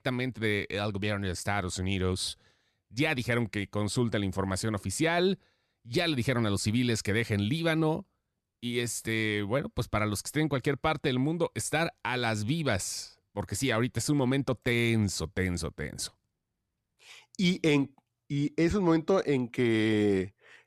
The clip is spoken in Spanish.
del de gobierno de Estados Unidos. Ya dijeron que consulta la información oficial, ya le dijeron a los civiles que dejen Líbano. Y este, bueno, pues para los que estén en cualquier parte del mundo, estar a las vivas. Porque sí, ahorita es un momento tenso, tenso, tenso. Y, en, y es un momento en que